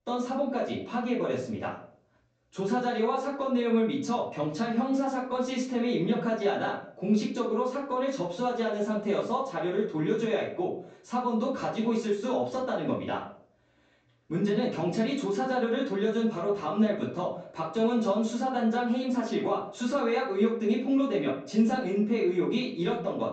사본까지 파기해버렸습니다. 조사 자료와 사건 내용을 미처 경찰 형사 사건 시스템에 입력하지 않아 공식적으로 사건을 접수하지 않은 상태여서 자료를 돌려줘야 했고 사본도 가지고 있을 수 없었다는 겁니다. 문제는 경찰이 조사 자료를 돌려준 바로 다음 날부터 박정은 전 수사단장 해임 사실과 수사 외압 의혹 등이 폭로되며 진상 은폐 의혹이 일었던 것.